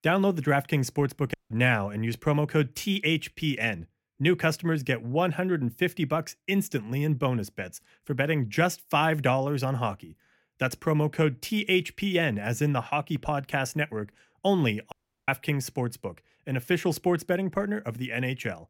Download the DraftKings Sportsbook now and use promo code THPN. New customers get 150 bucks instantly in bonus bets for betting just $5 on hockey. That's promo code THPN as in the Hockey Podcast Network, only DraftKings Sportsbook, an official sports betting partner of the NHL.